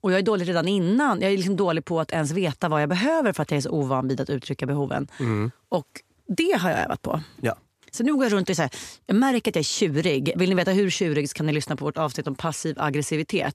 Och jag är dålig redan innan. Jag är liksom dålig på att ens veta vad jag behöver för att jag är så ovan vid att uttrycka behoven. Mm. Och, det har jag övat på. Ja. Så nu går jag, runt och säger, jag märker att jag är tjurig. Vill ni veta hur tjurig, så kan ni lyssna på vårt avsnitt om passiv